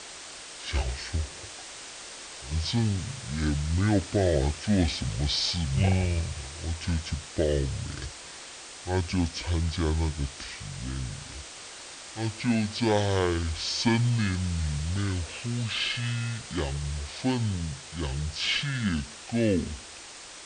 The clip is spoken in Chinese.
想说反正也没有办法做什么事嘛，我、嗯、就去报名，那就参加那个体验营。那就在森林里面呼吸，养分、氧气也够